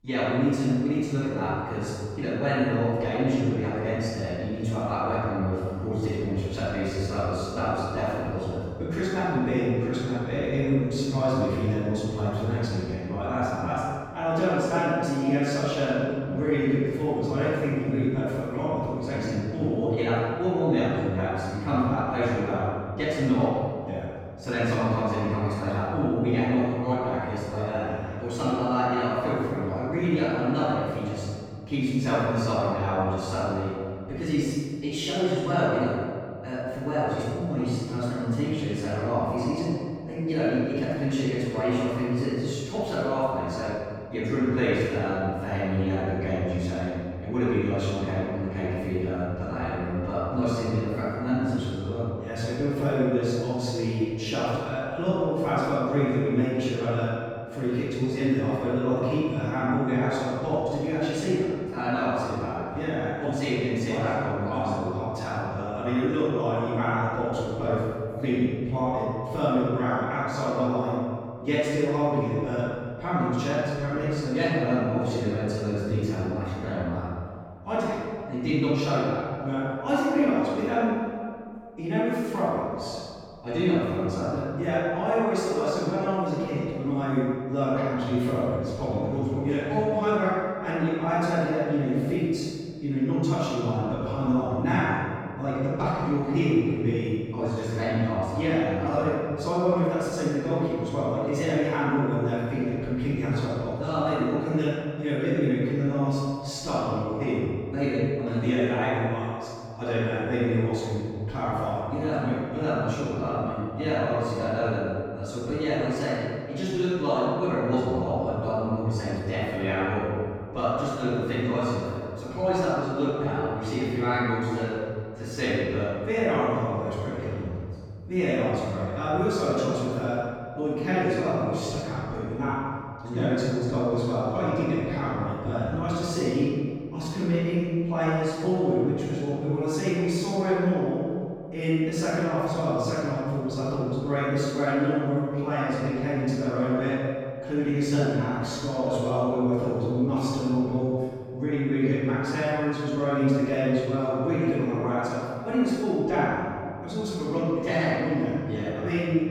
yeah, we need to we need to look at that because you know when in a lot of games you're going to be up against it, you need to have that weapon of these problems for a set of pieces. So that was that was a definite positive. But Chris Meppen being Chris Meppen it, it wouldn't surprise me if he then wasn't played for the next league game. Right? Like that's yeah. and that's and I don't understand it because he, he had such a r- yeah. really good performance. I don't think he really put a foot wrong. I thought he was excellent. Or oh. he'll have what normally happens with Mapp is he comes back plays. Well, gets a knock. Yeah. So then someone comes in, he can't get his place out Or we get a knock at right back, and he has to play there. Yeah. Or something like that. You know, I feel for him, but I really, I, I love it if he just keeps himself in the side now and just suddenly because he's he shows as well. You know, uh, for Wells, he's always first name on the team yeah. centre yeah. half. He's he's a like, you know he, he kept the clean sheet against Croatia. I think he's a, he's a top centre half mate. So. Yeah, I was really pleased um, for him. And he had a good game, as you say. And it would have been the icing on, on the cake if he had uh, put that header in. But nice to him being a threat from the end positions as well. Yeah, so Bill Foley was obviously chuffed. Uh, a lot of ball fans felt aggrieved that we maybe should have had a free kick towards the end of the half where it looked like the keeper handballed it outside the box. Did you actually see that? Uh, no, I've seen it back. Yeah. Obviously, I, it didn't sit I back d- on. Matt I just all can't tell. But I mean, it looked like he ran out of the box with both feet planted firmly on the ground outside of the line, yet still holding it. But... Apparently, it was checked, apparently. so Yeah, I and obviously, they went into loads of detail on Match of the Day on that. I did. They did not show that. No, I did realise with, um, you know, with throw ins. I do know of throw ins, though, yeah. Yeah, I always thought like, so when I was a kid, when I learned how to do throw ins, probably the rules are probably Yeah, ball behind the back, and you, I had to have your know, feet, you know, not touching the line, but behind the line. Now, like, the back of your heel can be... Oh, is it just of any parts? Yeah. I so, so, I wonder if that's the same with the goalkeeper as well. Like, okay. is it only handball when their feet are completely outside the box? Ah, oh, maybe. Or can the, you know, little, you know, can the last stud on your heel... Maybe. I mean... ...be overhanging the liners. I don't know. Maybe Neil Moss can clarify. Yeah, I'm, wait, not, but... yeah I'm not sure I mean, yeah, I honestly don't know them. Uh, so, but, yeah, like I said, it just looked like, whether it was or not, I, I'm not going to say it was definitely handball, but just the, the things I've seen, I think... surprised that wasn't looked at, or we've seen a few angles to... To see, but VAR on the whole, though, is pretty good. VAR is great. Uh, we also had a chance with uh, Lloyd Kelly as well, who we stuck out a boot and that was going towards goal as well. Probably didn't get the power on it, but yeah. nice to see us committing players forward, which was what we want to see. And we saw it more in the second half as well. The second half performance I thought was great. And this is where a number of players I think came into their own a bit, including a certain Alex Scott as well, who I thought was muster on the ball. Really, really good. Max Ahrens was growing into the game as well. Really good on that right side. When he was hauled down, it was almost like a rugby tackle, wasn't it? Yeah. I mean,